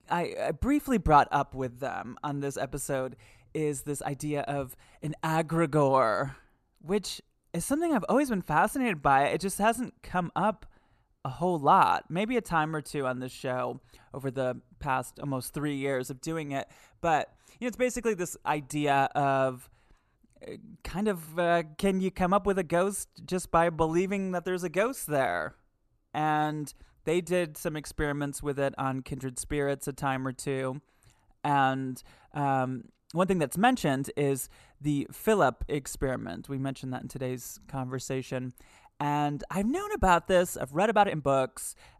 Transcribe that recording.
I, I, I briefly brought up with them on this episode is this idea of an aggregor, which is something I've always been fascinated by. It just hasn't come up. A whole lot, maybe a time or two, on this show over the past almost three years of doing it, but you know it's basically this idea of kind of uh, can you come up with a ghost just by believing that there's a ghost there? and they did some experiments with it on kindred spirits a time or two, and um one thing that's mentioned is the Philip experiment we mentioned that in today's conversation. And I've known about this, I've read about it in books,